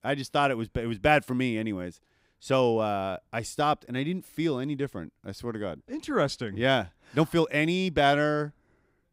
I just thought it was, it was bad for me, anyways. So uh, I stopped and I didn't feel any different. I swear to God. Interesting. Yeah. Don't feel any better.